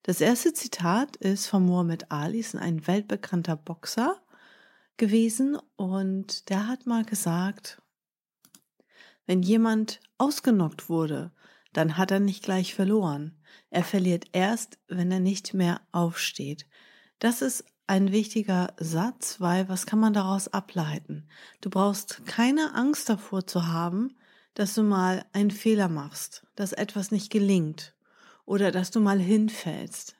Das erste Zitat ist von Mohamed Ali, ist ein weltbekannter Boxer gewesen und der hat mal gesagt, wenn jemand ausgenockt wurde, dann hat er nicht gleich verloren. Er verliert erst, wenn er nicht mehr aufsteht. Das ist ein wichtiger Satz, weil was kann man daraus ableiten? Du brauchst keine Angst davor zu haben, dass du mal einen Fehler machst, dass etwas nicht gelingt oder dass du mal hinfällst.